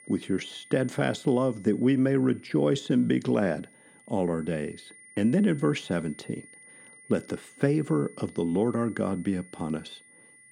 with your steadfast love that we may rejoice and be glad all our days. And then in verse 17, let the favor of the Lord our God be upon us